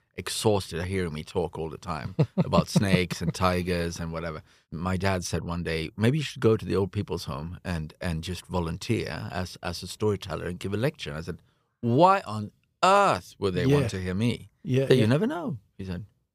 exhausted hearing me talk all the time about snakes and tigers and whatever. My dad said one day, "Maybe you should go to the old people's home and, and just volunteer as as a storyteller and give a lecture." And I said, "Why on earth would they yeah. want to hear me?" Yeah, said, yeah, you never know," he said.